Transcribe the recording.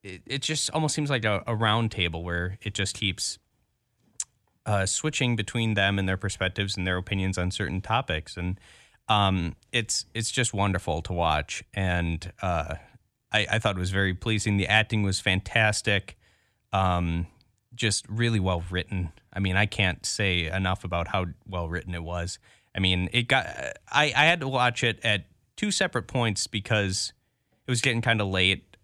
it, it just almost seems like a, a round table where it just keeps uh, switching between them and their perspectives and their opinions on certain topics and. Um, it's it's just wonderful to watch, and uh, I, I thought it was very pleasing. The acting was fantastic, um, just really well written. I mean, I can't say enough about how well written it was. I mean, it got I, I had to watch it at two separate points because it was getting kind of late,